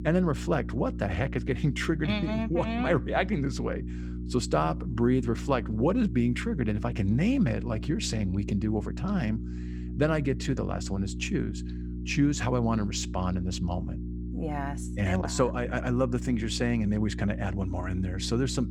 And then reflect, what the heck is getting triggered? Mm-hmm, Why mm-hmm. am I reacting this way? So stop, breathe, reflect. What is being triggered? And if I can name it like you're saying we can do over time, then I get to the last one is choose. Choose how I want to respond in this moment. Yes, and oh, wow. so I, I love the things you're saying, and they always kind of add one more in there. So there's some